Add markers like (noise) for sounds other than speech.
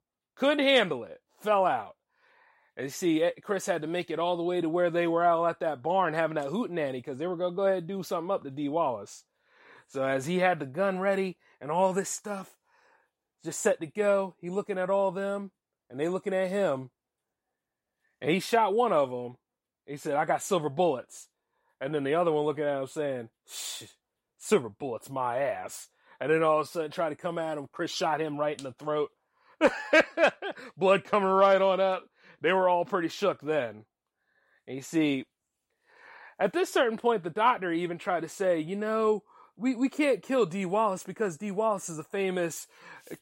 Couldn't handle it. Fell out. And you see, Chris had to make it all the way to where they were out at that barn having that hootin' annie because they were gonna go ahead and do something up to D. Wallace. So as he had the gun ready and all this stuff, just set to go, he looking at all of them. And they looking at him, and he shot one of them. He said, I got silver bullets. And then the other one looking at him saying, Shh, silver bullets, my ass. And then all of a sudden tried to come at him. Chris shot him right in the throat. (laughs) Blood coming right on up. They were all pretty shook then. And you see, at this certain point, the doctor even tried to say, You know, we, we can't kill D. Wallace because D. Wallace is a famous